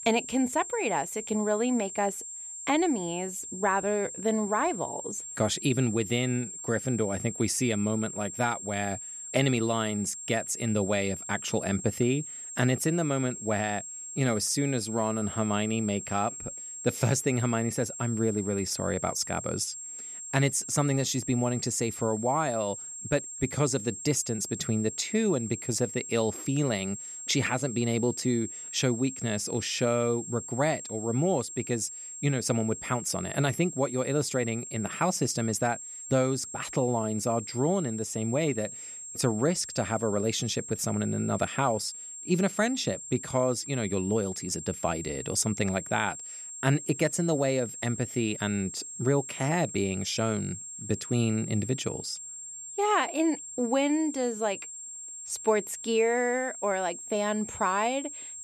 and it can separate us. It can really make us enemies rather than rivals gosh even within gryffindor i think we see a moment like that where enemy lines gets in the way of actual empathy and it's in the moment where you know as soon as ron and hermione make up the first thing hermione says i'm really really sorry about scabbers and it's something that she's been wanting to say for a while but because of the distance between the two and because of the ill feeling she hasn't been able to show weakness or show regret or remorse because you know someone would pounce on it and i think what you're illustrating in the house system is that those battle lines are drawn in the same way that it's a risk to have a relationship with someone in another house even a friendship because you know your loyalties are divided or something like that and it gets in the way of empathy and real care being shown between individuals. Yeah. And when does like sports gear or like fan pride